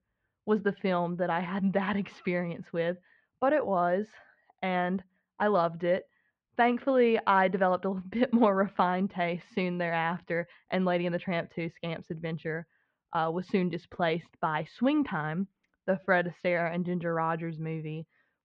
was the film that i had that experience with but it was and i loved it thankfully i developed a bit more refined taste soon thereafter and lady in the tramp 2 scamp's adventure uh, was soon displaced by swing time the fred astaire and ginger rogers movie